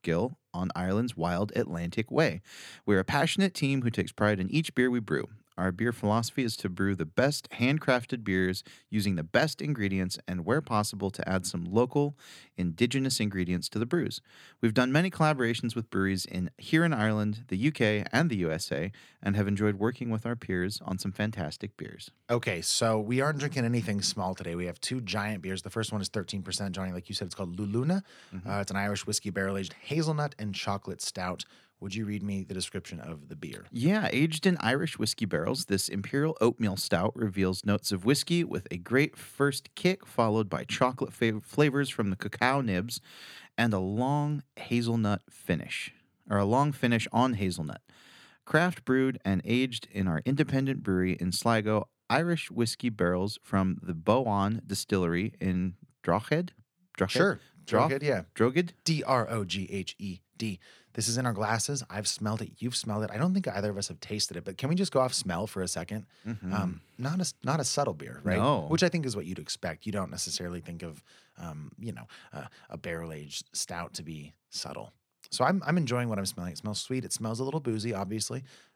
Gill on Ireland's Wild Atlantic Way. We're a passionate team who takes pride in each beer we brew our beer philosophy is to brew the best handcrafted beers using the best ingredients and where possible to add some local indigenous ingredients to the brews we've done many collaborations with breweries in here in ireland the uk and the usa and have enjoyed working with our peers on some fantastic beers okay so we aren't drinking anything small today we have two giant beers the first one is 13% johnny like you said it's called luluna mm-hmm. uh, it's an irish whiskey barrel aged hazelnut and chocolate stout would you read me the description of the beer? Yeah, aged in Irish whiskey barrels, this imperial oatmeal stout reveals notes of whiskey with a great first kick, followed by chocolate fav- flavors from the cacao nibs, and a long hazelnut finish. Or a long finish on hazelnut. Craft brewed and aged in our independent brewery in Sligo, Irish whiskey barrels from the boan Distillery in Drogheda. Sure, Drogheda, yeah, Drogheda, D R O G H E. This is in our glasses. I've smelled it. You've smelled it. I don't think either of us have tasted it, but can we just go off smell for a second? Mm-hmm. Um, not a not a subtle beer, right? No. Which I think is what you'd expect. You don't necessarily think of um, you know uh, a barrel aged stout to be subtle. So I'm I'm enjoying what I'm smelling. It smells sweet. It smells a little boozy. Obviously,